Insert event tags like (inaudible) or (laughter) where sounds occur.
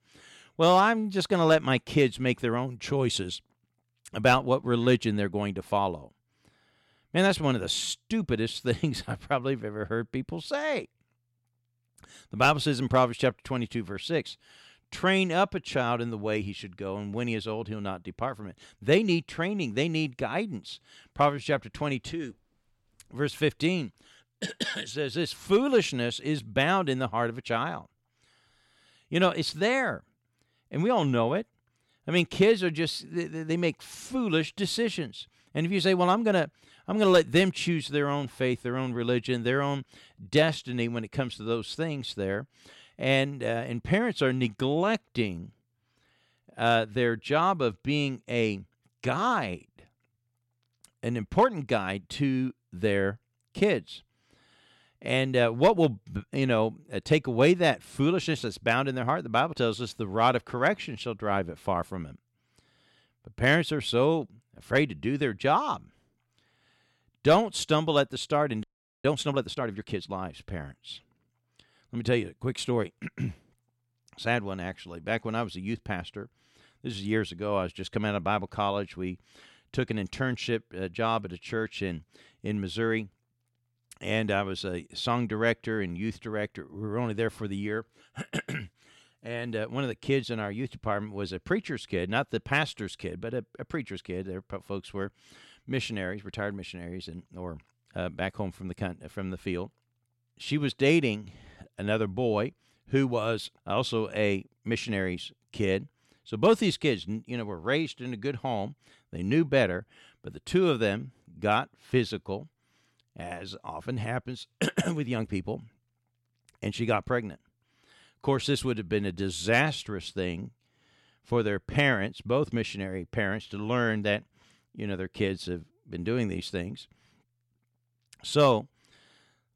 Well, I'm just gonna let my kids make their own choices about what religion they're going to follow. Man, that's one of the stupidest things I probably have ever heard people say. The Bible says in Proverbs chapter twenty two, verse six, train up a child in the way he should go, and when he is old he'll not depart from it. They need training. They need guidance. Proverbs chapter twenty-two, verse fifteen (clears throat) it says this foolishness is bound in the heart of a child. You know it's there and we all know it. I mean kids are just they make foolish decisions. And if you say, well I'm gonna, I'm gonna let them choose their own faith, their own religion, their own destiny when it comes to those things there and, uh, and parents are neglecting uh, their job of being a guide, an important guide to their kids and uh, what will you know uh, take away that foolishness that's bound in their heart the bible tells us the rod of correction shall drive it far from them but parents are so afraid to do their job. don't stumble at the start and don't stumble at the start of your kids lives parents let me tell you a quick story (clears throat) sad one actually back when i was a youth pastor this is years ago i was just coming out of bible college we took an internship job at a church in in missouri and I was a song director and youth director we were only there for the year (clears throat) and uh, one of the kids in our youth department was a preacher's kid not the pastor's kid but a, a preacher's kid their folks were missionaries retired missionaries and or uh, back home from the from the field she was dating another boy who was also a missionary's kid so both these kids you know were raised in a good home they knew better but the two of them got physical as often happens (clears throat) with young people and she got pregnant. Of course this would have been a disastrous thing for their parents, both missionary parents to learn that you know their kids have been doing these things. so